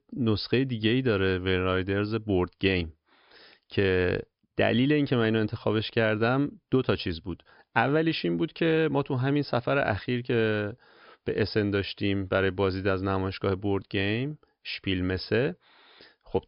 نسخه دیگه داره و رایدرز بورد گیم که دلیل اینکه من اینو انتخابش کردم دو تا چیز بود اولیش این بود که ما تو همین سفر اخیر که به اسن داشتیم برای بازی از نمایشگاه بورد گیم شپیل مسه خب